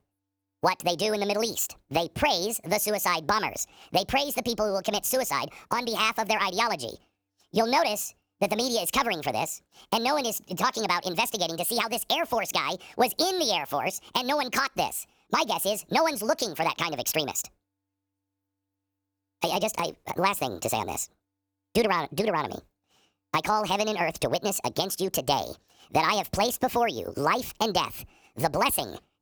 what they do in the Middle East they praise the suicide bombers they praise the people who will commit suicide on behalf of their ideology you'll notice that the media is covering for this and no one is talking about investigating to see how this air force guy was in the air force and no one caught this my guess is no one's looking for that kind of extremist i, I just i last thing to say on this Deuteron- Deuteronomy. I call heaven and earth to witness against you today that I have placed before you life and death, the blessing